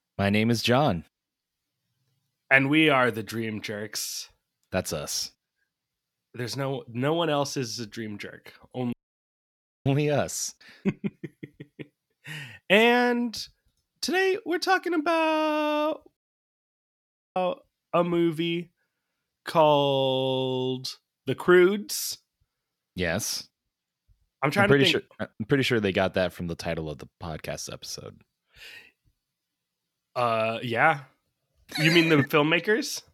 My name is John. And we are the Dream Jerks. That's us. There's no no one else is a dream jerk. Only Only us. and today we're talking about about a movie called The Crude's. Yes. I'm trying I'm pretty to think. sure I'm pretty sure they got that from the title of the podcast episode. Uh yeah. You mean the filmmakers?